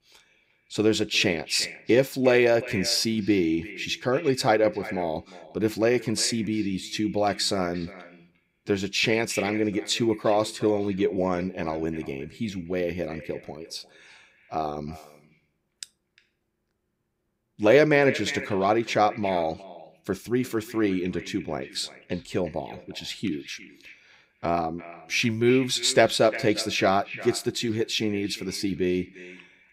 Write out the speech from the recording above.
So there's a chance. If Leia can CB, she's currently tied up with Maul, but if Leia can CB these two black sun. There's a chance that I'm going to get two across. He'll only get one and I'll win the game. He's way ahead on kill points. Um, Leia manages to karate chop Maul for three for three into two blanks and kill Maul, which is huge. Um, she moves, steps up, takes the shot, gets the two hits she needs for the CB.